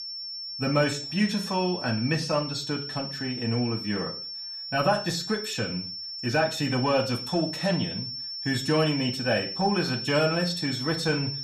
the most beautiful and misunderstood country in all of Europe. Now, that description is actually the words of Paul Kenyon, who's joining me today. Paul is a journalist who's written.